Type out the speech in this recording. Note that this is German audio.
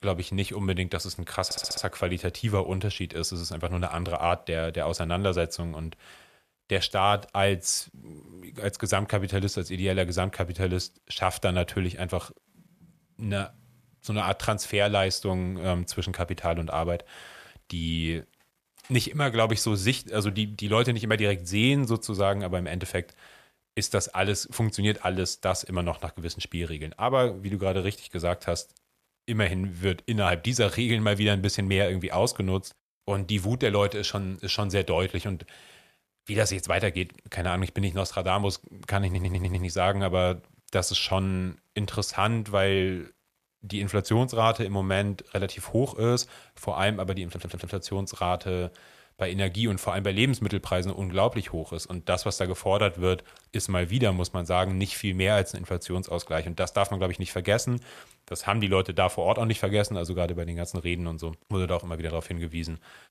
Glaube ich, nicht unbedingt, dass es ein krasser qualitativer Unterschied ist. Es ist einfach nur eine andere Art der, der Auseinandersetzung. Und der Staat als, als Gesamtkapitalist, als ideeller Gesamtkapitalist, schafft dann natürlich einfach eine, so eine Art Transferleistung ähm, zwischen Kapital und Arbeit, die nicht immer, glaube ich, so sichtbar, also die, die Leute nicht immer direkt sehen, sozusagen, aber im Endeffekt ist das alles, funktioniert alles das immer noch nach gewissen Spielregeln. Aber wie du gerade richtig gesagt hast, immerhin wird innerhalb dieser Regeln mal wieder ein bisschen mehr irgendwie ausgenutzt und die Wut der Leute ist schon ist schon sehr deutlich und wie das jetzt weitergeht, keine Ahnung, ich bin nicht Nostradamus, kann ich nicht sagen, aber das ist schon interessant, weil die Inflationsrate im Moment relativ hoch ist, vor allem aber die Inflationsrate bei Energie und vor allem bei Lebensmittelpreisen unglaublich hoch ist. Und das, was da gefordert wird, ist mal wieder, muss man sagen, nicht viel mehr als ein Inflationsausgleich. Und das darf man, glaube ich, nicht vergessen. Das haben die Leute da vor Ort auch nicht vergessen. Also gerade bei den ganzen Reden und so wurde da auch immer wieder darauf hingewiesen,